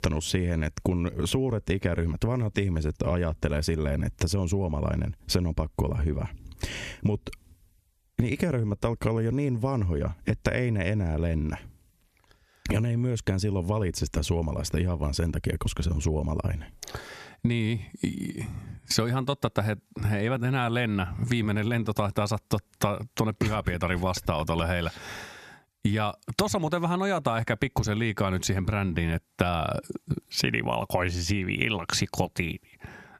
siihen, että kun suuret ikäryhmät, vanhat ihmiset ajattelee silleen, että se on suomalainen, sen on pakko olla hyvä. Mutta niin ikäryhmät alkaa olla jo niin vanhoja, että ei ne enää lennä. Ja ne ei myöskään silloin valitse sitä suomalaista ihan vain sen takia, koska se on suomalainen. Niin, se on ihan totta, että he, he eivät enää lennä. Viimeinen lento taitaa sattua tuonne Pyhäpietarin vastaanotolle heillä. Ja tuossa muuten vähän nojataan ehkä pikkusen liikaa nyt siihen brändiin, että sinivalkoisi siivi illaksi kotiin.